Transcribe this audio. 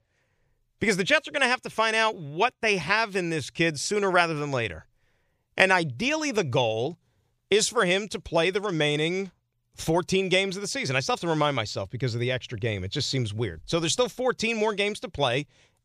Because the Jets are going to have to find out what they have in this kid sooner rather than later. And ideally, the goal is for him to play the remaining 14 games of the season. I still have to remind myself because of the extra game. It just seems weird. So there's still 14 more games to play.